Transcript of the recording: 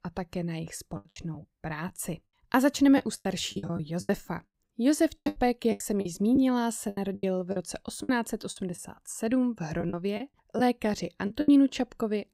a také na jejich společnou práci. A začneme u staršího Josefa. Josef Čapek, jak jsem ji zmínila, se narodil v roce 1887 v Hronově lékaři Antonínu Čapkovi